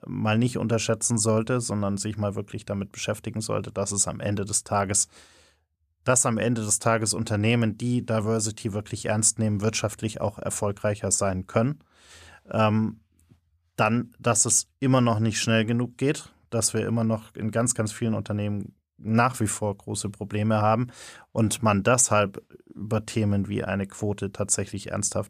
mal nicht unterschätzen sollte, sondern sich mal wirklich damit beschäftigen sollte, dass es am Ende des Tages, dass am Ende des Tages Unternehmen, die Diversity wirklich ernst nehmen, wirtschaftlich auch erfolgreicher sein können. Ähm, dann, dass es immer noch nicht schnell genug geht, dass wir immer noch in ganz, ganz vielen Unternehmen nach wie vor große Probleme haben und man deshalb über Themen wie eine Quote tatsächlich